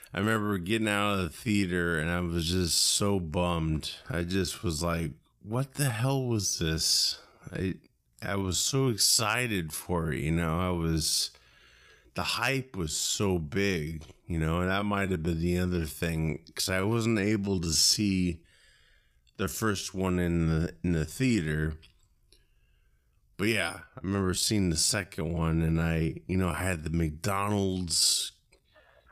I remember getting out of the theater and I was just so bummed. I just was like, what the hell was this? I I was so excited for it, you know. I was the hype was so big, you know. And that might have been the other thing cuz I wasn't able to see the first one in the in the theater. But yeah, I remember seeing the second one and I, you know, I had the McDonald's